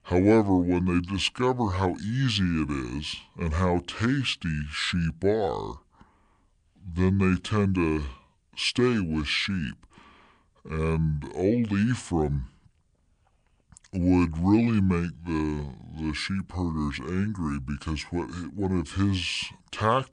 However, when they discover how easy it is and how tasty sheep are, then they tend to stay with sheep. And Old Ephraim would really make the, the sheep herders angry because what one of his